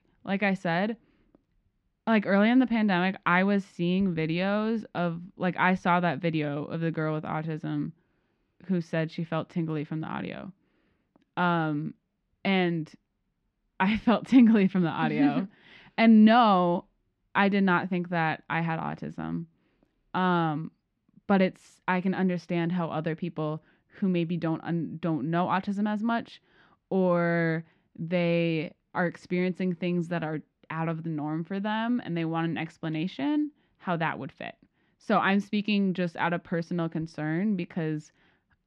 like I said like early in the pandemic I was seeing videos of like I saw that video of the girl with autism who said she felt tingly from the audio um and I felt tingly from the audio and no I did not think that I had autism, um, but it's I can understand how other people who maybe don't un- don't know autism as much, or they are experiencing things that are out of the norm for them, and they want an explanation how that would fit. So I'm speaking just out of personal concern because